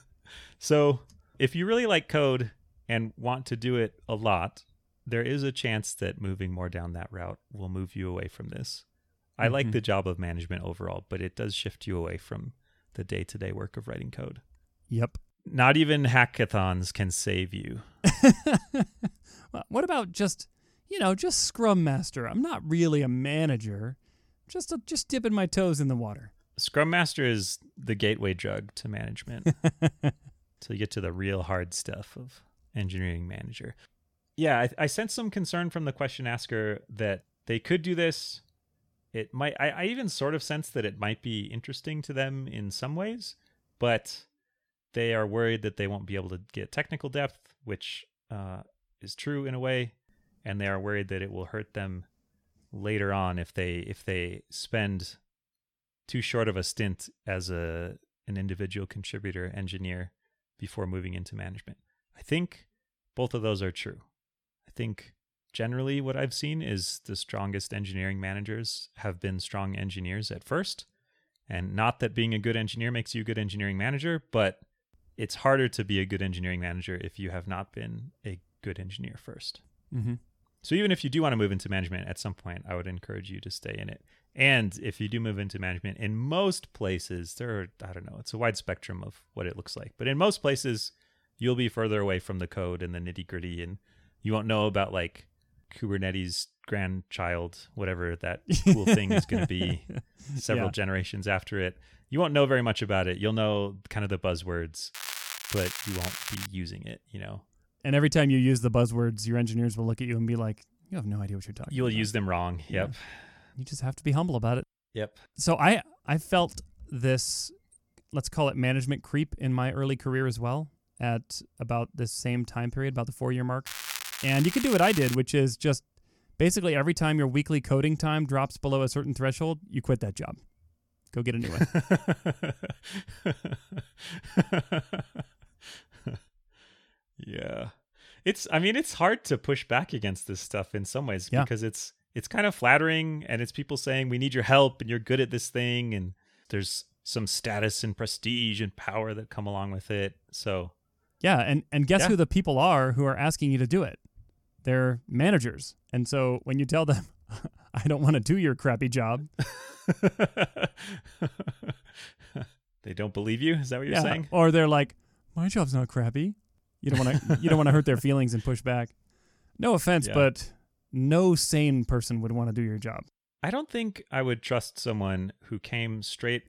so if you really like code and want to do it a lot, there is a chance that moving more down that route will move you away from this. Mm-hmm. I like the job of management overall, but it does shift you away from the day-to-day work of writing code. Yep. Not even hackathons can save you. well, what about just, you know, just Scrum Master? I'm not really a manager. I'm just I'm just dipping my toes in the water. Scrum Master is the gateway drug to management. So you get to the real hard stuff of engineering manager. Yeah, I, I sense some concern from the question asker that they could do this. It might. I, I even sort of sense that it might be interesting to them in some ways, but they are worried that they won't be able to get technical depth, which uh, is true in a way, and they are worried that it will hurt them later on if they if they spend too short of a stint as a an individual contributor engineer. Before moving into management, I think both of those are true. I think generally what I've seen is the strongest engineering managers have been strong engineers at first. And not that being a good engineer makes you a good engineering manager, but it's harder to be a good engineering manager if you have not been a good engineer first. Mm-hmm. So, even if you do want to move into management at some point, I would encourage you to stay in it. And if you do move into management in most places, there are, I don't know, it's a wide spectrum of what it looks like. But in most places, you'll be further away from the code and the nitty gritty. And you won't know about like Kubernetes grandchild, whatever that cool thing is going to be, several yeah. generations after it. You won't know very much about it. You'll know kind of the buzzwords, but you won't be using it, you know? and every time you use the buzzwords your engineers will look at you and be like you have no idea what you're talking you will use them wrong yep yeah. you just have to be humble about it yep so i i felt this let's call it management creep in my early career as well at about this same time period about the four year mark and you could do what i did which is just basically every time your weekly coding time drops below a certain threshold you quit that job go get a new one Yeah. It's I mean it's hard to push back against this stuff in some ways yeah. because it's it's kind of flattering and it's people saying we need your help and you're good at this thing and there's some status and prestige and power that come along with it. So, yeah, and and guess yeah. who the people are who are asking you to do it? They're managers. And so when you tell them I don't want to do your crappy job. they don't believe you? Is that what yeah. you're saying? Or they're like my job's not crappy don't want you don't want to hurt their feelings and push back no offense, yeah. but no sane person would want to do your job. I don't think I would trust someone who came straight